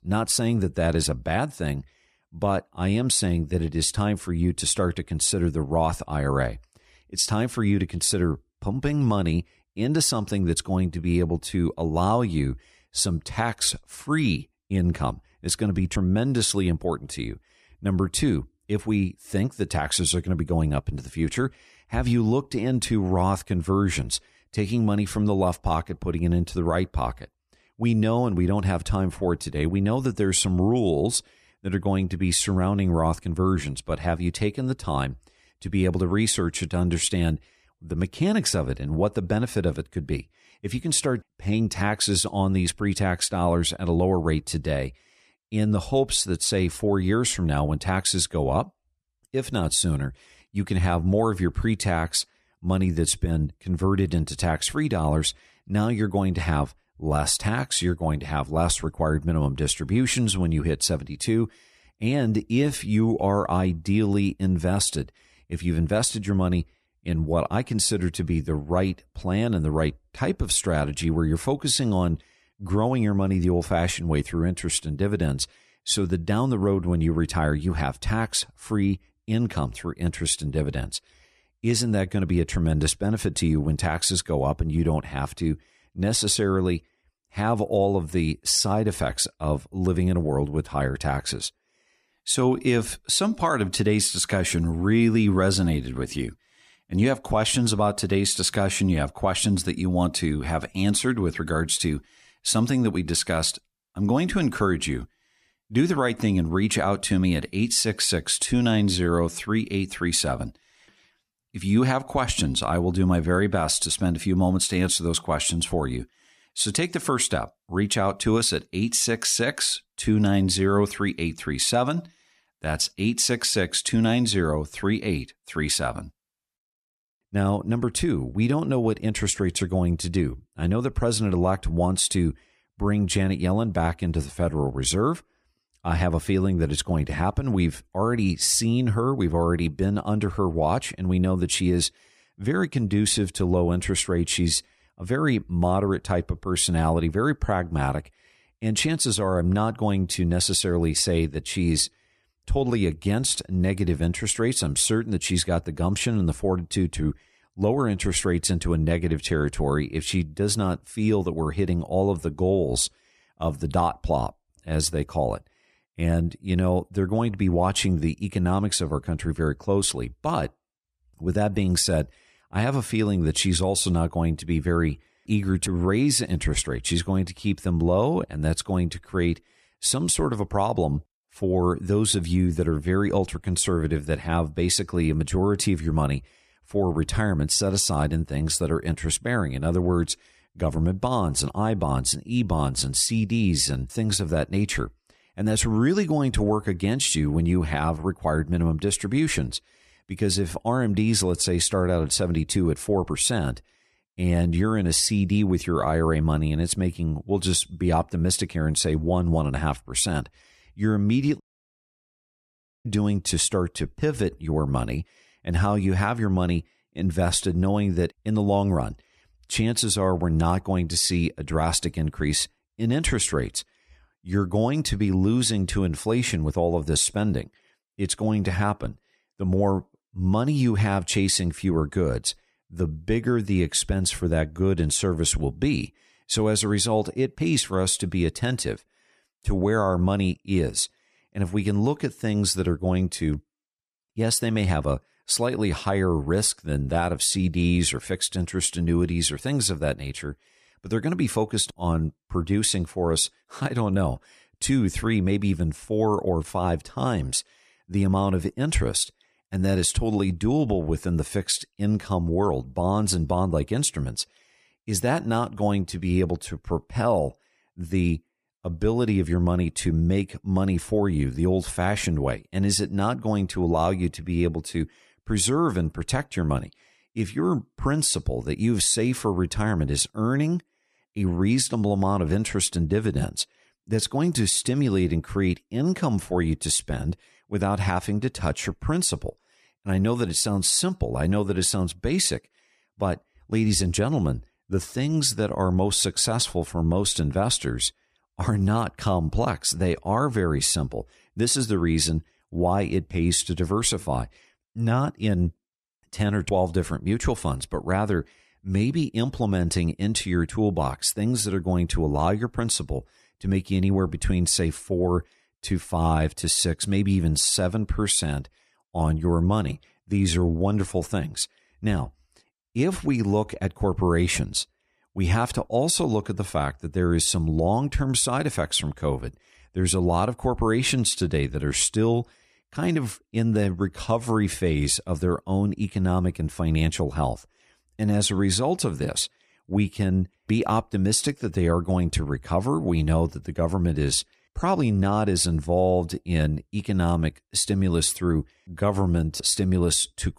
not saying that that is a bad thing, but I am saying that it is time for you to start to consider the Roth IRA. It's time for you to consider pumping money into something that's going to be able to allow you some tax free income. It's going to be tremendously important to you. Number two, if we think the taxes are going to be going up into the future, have you looked into Roth conversions, taking money from the left pocket, putting it into the right pocket? We know and we don't have time for it today. We know that there's some rules that are going to be surrounding Roth conversions, but have you taken the time to be able to research it to understand the mechanics of it and what the benefit of it could be? If you can start paying taxes on these pre-tax dollars at a lower rate today, in the hopes that, say, four years from now, when taxes go up, if not sooner, you can have more of your pre tax money that's been converted into tax free dollars. Now you're going to have less tax, you're going to have less required minimum distributions when you hit 72. And if you are ideally invested, if you've invested your money in what I consider to be the right plan and the right type of strategy where you're focusing on Growing your money the old fashioned way through interest and dividends, so that down the road when you retire, you have tax free income through interest and dividends. Isn't that going to be a tremendous benefit to you when taxes go up and you don't have to necessarily have all of the side effects of living in a world with higher taxes? So, if some part of today's discussion really resonated with you and you have questions about today's discussion, you have questions that you want to have answered with regards to something that we discussed i'm going to encourage you do the right thing and reach out to me at 866-290-3837 if you have questions i will do my very best to spend a few moments to answer those questions for you so take the first step reach out to us at 866-290-3837 that's 866-290-3837 now, number two, we don't know what interest rates are going to do. I know the president elect wants to bring Janet Yellen back into the Federal Reserve. I have a feeling that it's going to happen. We've already seen her, we've already been under her watch, and we know that she is very conducive to low interest rates. She's a very moderate type of personality, very pragmatic. And chances are, I'm not going to necessarily say that she's. Totally against negative interest rates. I'm certain that she's got the gumption and the fortitude to lower interest rates into a negative territory if she does not feel that we're hitting all of the goals of the dot plop, as they call it. And, you know, they're going to be watching the economics of our country very closely. But with that being said, I have a feeling that she's also not going to be very eager to raise interest rates. She's going to keep them low, and that's going to create some sort of a problem for those of you that are very ultra-conservative that have basically a majority of your money for retirement set aside in things that are interest-bearing in other words government bonds and i-bonds and e-bonds and cd's and things of that nature and that's really going to work against you when you have required minimum distributions because if rmds let's say start out at 72 at 4% and you're in a cd with your ira money and it's making we'll just be optimistic here and say 1 1.5% you're immediately you doing to start to pivot your money and how you have your money invested? Knowing that in the long run, chances are we're not going to see a drastic increase in interest rates. You're going to be losing to inflation with all of this spending. It's going to happen. The more money you have chasing fewer goods, the bigger the expense for that good and service will be. So as a result, it pays for us to be attentive. To where our money is. And if we can look at things that are going to, yes, they may have a slightly higher risk than that of CDs or fixed interest annuities or things of that nature, but they're going to be focused on producing for us, I don't know, two, three, maybe even four or five times the amount of interest. And that is totally doable within the fixed income world, bonds and bond like instruments. Is that not going to be able to propel the? Ability of your money to make money for you the old fashioned way? And is it not going to allow you to be able to preserve and protect your money? If your principal that you've saved for retirement is earning a reasonable amount of interest and dividends, that's going to stimulate and create income for you to spend without having to touch your principal. And I know that it sounds simple, I know that it sounds basic, but ladies and gentlemen, the things that are most successful for most investors are not complex they are very simple this is the reason why it pays to diversify not in 10 or 12 different mutual funds but rather maybe implementing into your toolbox things that are going to allow your principal to make you anywhere between say 4 to 5 to 6 maybe even 7% on your money these are wonderful things now if we look at corporations we have to also look at the fact that there is some long-term side effects from COVID. There's a lot of corporations today that are still kind of in the recovery phase of their own economic and financial health. And as a result of this, we can be optimistic that they are going to recover. We know that the government is probably not as involved in economic stimulus through government stimulus to